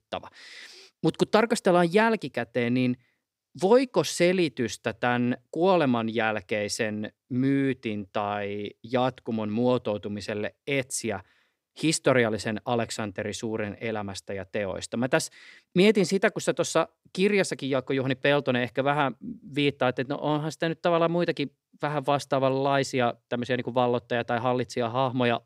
Mutta kun tarkastellaan jälkikäteen, niin voiko selitystä tämän kuoleman jälkeisen myytin tai jatkumon muotoutumiselle etsiä historiallisen Aleksanteri Suuren elämästä ja teoista? Mä tässä mietin sitä, kun sä tuossa Kirjassakin Jaakko Juhani Peltonen ehkä vähän viittaa, että no onhan sitä nyt tavallaan muitakin vähän vastaavanlaisia tämmöisiä niin vallottaja- tai hallitsijahahmoja